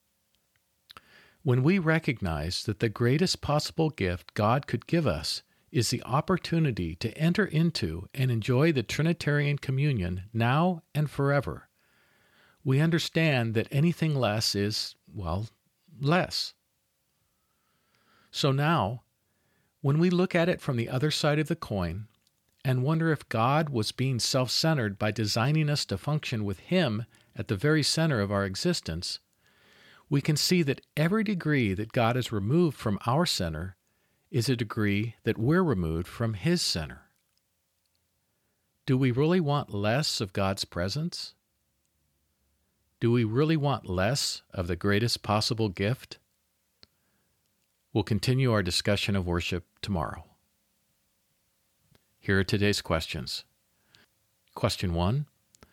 When we recognize that the greatest possible gift God could give us, is the opportunity to enter into and enjoy the trinitarian communion now and forever. We understand that anything less is, well, less. So now, when we look at it from the other side of the coin and wonder if God was being self-centered by designing us to function with him at the very center of our existence, we can see that every degree that God has removed from our center is a degree that we're removed from His center. Do we really want less of God's presence? Do we really want less of the greatest possible gift? We'll continue our discussion of worship tomorrow. Here are today's questions Question 1